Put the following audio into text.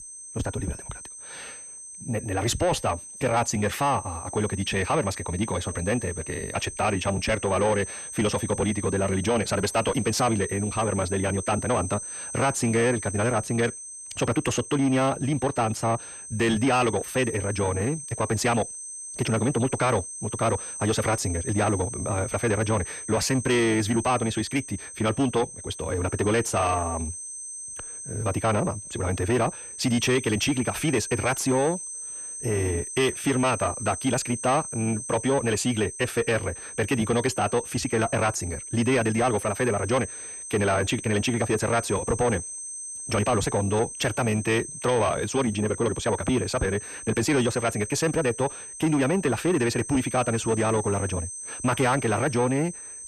N- nella risposta che Ratzinger fa a-, a quello che dice Habermas, che come dico è sorprendente perché accettare diciamo, un certo valore filosofico-politico della religione sarebbe stato impensabile in un Habermas degli anni 80 e 90, Ratzinger, il cardinale Ratzinger, Soprattutto sottolinea l'importanza del dialogo fede e ragione e qua pensiamo che c'è un argomento molto caro, molto caro a Joseph Ratzinger, il dialogo eh, fra fede e ragione. Lo ha sempre sviluppato nei suoi scritti fino al punto, e questo è una pettegolezza eh, vaticana ma sicuramente è vera, si dice che l'enciclica Fides et Ratio è firmata da chi l'ha scritta proprio nelle sigle FR, perché dicono che è stato Fisichella e Ratzinger. L'idea del dialogo fra la fede e la ragione, che, nella, che nell'enciclica Fides et Ratio propone Giovanni Paolo II, certamente. Trova il suo origine, per quello che possiamo capire e sapere, nel pensiero di Joseph Ratzinger, che sempre ha detto che indubbiamente la fede deve essere purificata nel suo dialogo con la ragione, ma che anche la ragione